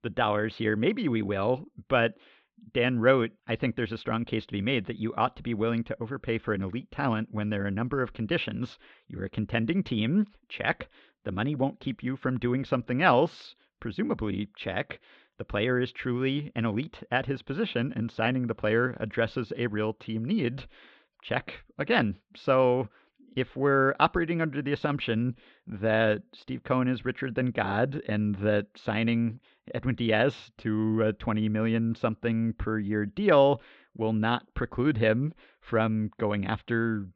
the dollars here. Maybe we will, but Dan wrote, I think there's a strong case to be made that you ought to be willing to overpay for an elite talent when there are a number of conditions. You are a contending team. Check. The money won't keep you from doing something else. Presumably, check. The player is truly an elite at his position and signing the player addresses a real team need. Check again. So. If we're operating under the assumption that Steve Cohen is richer than God, and that signing Edwin Diaz to a 20 million something per year deal will not preclude him from going after